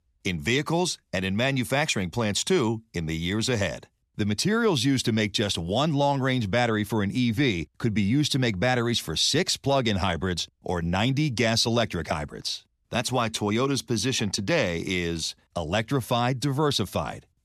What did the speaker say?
In vehicles and in manufacturing plants, too, in the years ahead. The materials used to make just one long range battery for an EV could be used to make batteries for six plug in hybrids or 90 gas electric hybrids. That's why Toyota's position today is electrified, diversified,